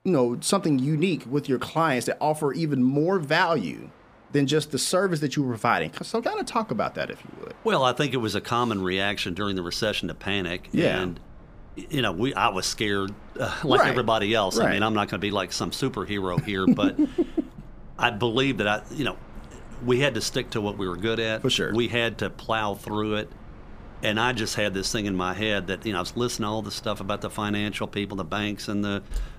you know, something unique with your clients that offer even more value than just the service that you were providing. So, gotta talk about that if you would. Well, I think it was a common reaction during the recession to panic. Yeah, and, you know, we, i was scared uh, like right. everybody else. Right. I mean, I'm not going to be like some superhero here, but. I believe that I, you know, we had to stick to what we were good at. For sure, we had to plow through it, and I just had this thing in my head that you know I was listening to all the stuff about the financial people, the banks, and the